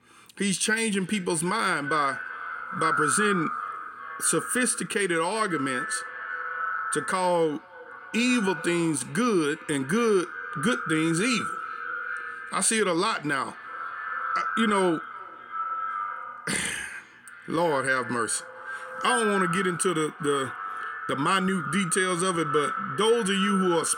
he's changing people's mind by by presenting sophisticated arguments to call evil things good and good good things evil. I see it a lot now. You know, Lord have mercy. I don't want to get into the the. The minute details of it, but those of you who are